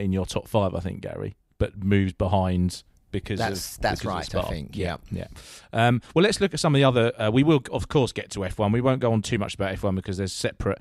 in your top five, I think Gary, but moves behind. Because that's, of, that's because right, I think. Yeah, yeah. yeah. Um, well, let's look at some of the other. Uh, we will, of course, get to F1. We won't go on too much about F1 because there's